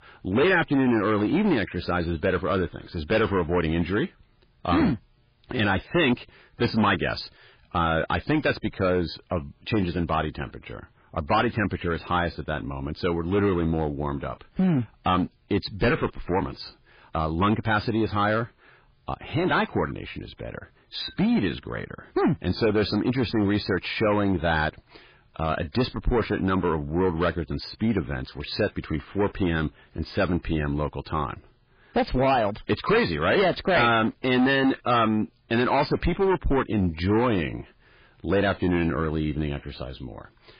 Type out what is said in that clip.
late afternoon and early evening exercise is better for other things, it's better for avoiding injury. Um, mm. And I think, this is my guess, uh, I think that's because of changes in body temperature. Our body temperature is highest at that moment, so we're literally more warmed up. Mm. Um, it's better for performance. Uh, lung capacity is higher. Uh, hand-eye coordination is better. Speed is greater. Hmm. And so there's some interesting research showing that uh, a disproportionate number of world records and speed events were set between 4 p.m. and 7 p.m. local time. That's wild. It's crazy, right? Yeah, it's great. Um, and then, um, and then also, people report enjoying late afternoon and early evening exercise more.